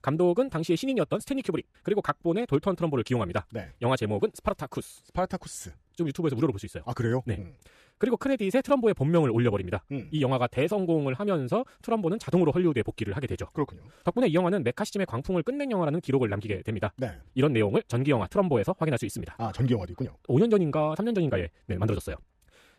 감독은 당시의 신인이었던 스탠리 큐브릭 그리고 각본의 돌턴 트럼볼을 기용합니다. 네. 영화 제목은 스파르타쿠스. 스파르타쿠스. 지금 유튜브에서 무료로 볼수 있어요. 아 그래요? 네. 음. 그리고 크레딧에 트럼보의 본명을 올려버립니다. 음. 이 영화가 대성공을 하면서 트럼보는 자동으로 헐리우드에 복귀를 하게 되죠. 그렇군요. 덕분에 이 영화는 메카시즘의 광풍을 끝낸 영화라는 기록을 남기게 됩니다. 네. 이런 내용을 전기영화 트럼보에서 확인할 수 있습니다. 아, 전기영화도 있군요. 5년 전인가, 3년 전인가에 네, 만들어졌어요.